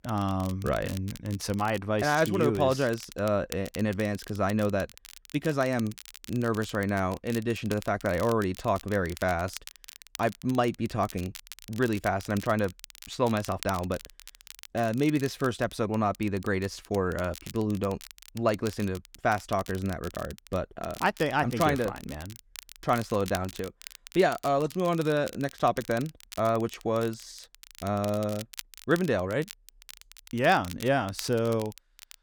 Um, right. And and so my advice. And to I just you want to is... apologize uh, in, in advance because I know that because I am nervous right now. In addition to the fact that I already talk very fast. I might be talking really fast, and I'm trying to slow myself down. But uh, maybe this first episode will not be the greatest for uh, people who don't like listening to fast talkers in that regard. But uh, I think I I'm think trying you're to fine, man, trying to slow it down too. But yeah, uh, let's move on to the next topic then, uh, which was uh, Rivendell, right? Yeah, yeah. So.